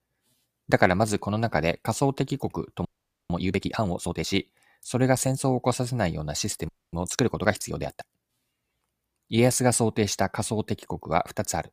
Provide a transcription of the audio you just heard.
。だからまずこの中で仮想的国とも言うべき藩を想定し、それが戦争を起こさせないようなシステムを作ることが必要であった。家康が想定した仮想的国は二つある